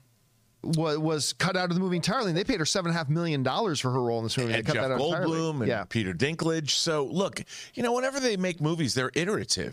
was, was cut out of the movie entirely. and They paid her $7.5 dollars for her role in this movie. And they Jeff cut that Goldblum out and yeah. Peter Dinklage. So, look, you know, whenever they make movies, they're